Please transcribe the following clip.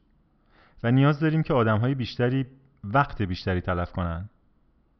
و نیاز داریم که آدمهای بیشتری وقت بیشتری تلف کنن